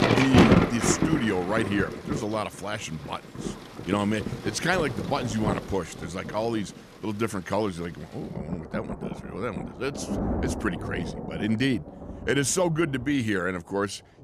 the the studio right here there's a lot of flashing buttons you know what i mean it's kind of like the buttons you want to push there's like all these little different colors you're like oh i wonder what that one does or what that one does it's it's pretty crazy but indeed it is so good to be here. And of course,